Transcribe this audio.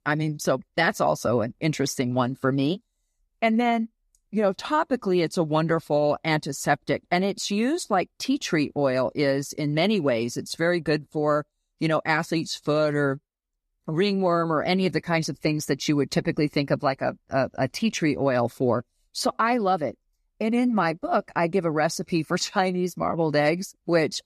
i mean so that's also an interesting one for me and then you know, topically it's a wonderful antiseptic and it's used like tea tree oil is in many ways. It's very good for, you know, athlete's foot or ringworm or any of the kinds of things that you would typically think of like a, a, a tea tree oil for. So I love it. And in my book, I give a recipe for Chinese marbled eggs, which